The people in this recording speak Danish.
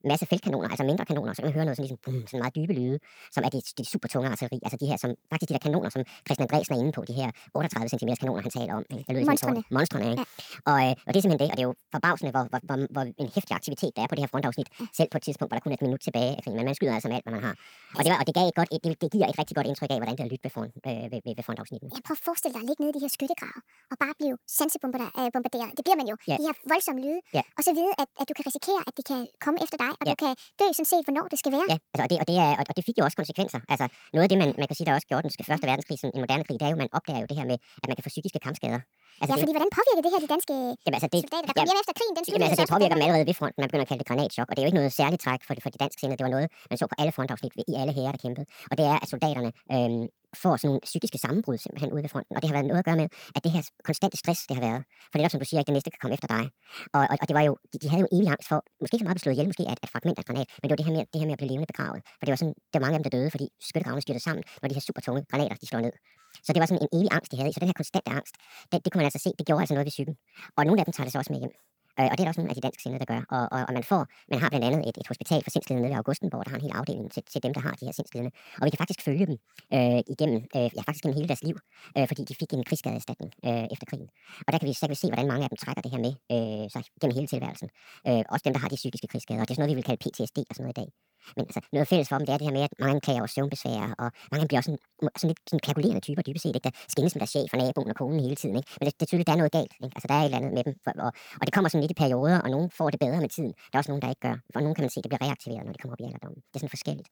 masse feltkanoner, altså mindre kanoner, så kan man høre noget sådan, ligesom, boom, sådan meget dybe lyde, som er de, de super tunge artilleri. Altså de her, som faktisk de der kanoner, som Christian Andresen er inde på, de her 38 cm kanoner, han taler om. Det lyder ligesom Monstrene. Monstrene. ikke? Ja. Og, og det er simpelthen det, og det er jo forbavsende, hvor, hvor, hvor, hvor en hæftig aktivitet, der er på det her frontafsnit, ja. selv på et tidspunkt, hvor der kun er et minut tilbage af krigen. man skyder altså med alt, hvad man har. Altså, og det var og det gav et godt et, det, vil, det giver et rigtig godt indtryk af hvordan det har ved, øh, ved ved ved frontafsnittene. Ja, prøv at forestille dig at ligge nede i de her skyttegrave og bare blive sansebombarderet. Øh, bombarderet. Det bliver man jo. Yeah. De her voldsomme lyde yeah. og så vide at, at du kan risikere at de kan komme efter dig og yeah. du kan dø sådan set, hvornår det skal være. Yeah. Altså, og, det, og, det er, og det fik jo også konsekvenser. Altså, noget af det, man man kan sige, der også gjorde den første verdenskrig, sådan en moderne krig, det er jo, man opdager jo det her med, at man kan få psykiske kamskader. Altså, ja, fordi det er, hvordan påvirker det her de danske jamen, altså, det, soldater, der kommer ja, hjem efter krigen, den sluttede Jamen altså, jo det, så det også påvirker dem allerede ved fronten. Man begynder at kalde det granatschok. Og det er jo ikke noget særligt træk for de, for de danske sindede Det var noget, man så på alle frontafsnit i alle herrer, der kæmpede. Og det er, at soldaterne. Øhm, får sådan nogle psykiske sammenbrud simpelthen ude ved fronten. Og det har været noget at gøre med, at det her konstante stress, det har været. For netop som du siger, ikke det næste kan komme efter dig. Og, og, og det var jo, de, de havde jo en evig angst for, måske ikke så meget beslået ihjel, måske at et fragment af et granat, men det var det her, med, det her med at blive levende begravet. For det var sådan, det var mange af dem, der døde, fordi skyttegravene styrtede sammen, når de her super tunge granater, de slår ned. Så det var sådan en evig angst, de havde i. Så den her konstante angst, det, det, kunne man altså se, det gjorde altså noget ved psyken. Og nogle af dem tager det så også med hjem. Og det er der også nogle af de danske sindede, der gør. Og, og, og, man, får, man har blandt andet et, et hospital for sindslidende nede ved Augusten, hvor der har en hel afdeling til, til dem, der har de her sindslidende. Og vi kan faktisk følge dem øh, igennem, øh, ja, faktisk gennem hele deres liv, øh, fordi de fik en krigsskadeerstatning øh, efter krigen. Og der kan vi, så kan vi se, hvordan mange af dem trækker det her med øh, sig gennem hele tilværelsen. Øh, også dem, der har de psykiske krigsskader, og det er sådan noget, vi vil kalde PTSD og sådan noget i dag. Men altså noget fælles for dem, det er det her med, at mange af dem klager over søvnbesvær, og mange af dem bliver også og sådan lidt sådan kalkulerende typer dybest set, ikke? der skinnes med deres chef og naboen og konen hele tiden. Ikke? Men det, det er tydeligt, at der er noget galt. Ikke? Altså, der er et eller andet med dem. For, og, og det kommer sådan lidt i perioder, og nogen får det bedre med tiden. Der er også nogen, der ikke gør. og nogen kan man se, at det bliver reaktiveret, når de kommer op i alderdommen. Det er sådan forskelligt.